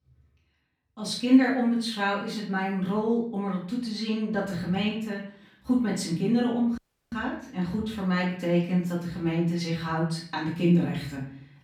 Als Kinderombudsvrouw is het mijn rol om erop toe te zien dat de gemeente goed met zijn kinderen omgaat. En goed voor mij betekent dat de gemeente zich houdt aan de kinderrechten.